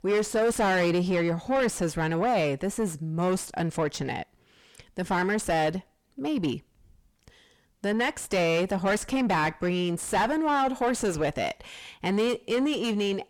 We are so sorry to hear your horse has run away. This is most unfortunate. The farmer said, Maybe. The next day, the horse came back bringing seven wild horses with it. And the, in the evening,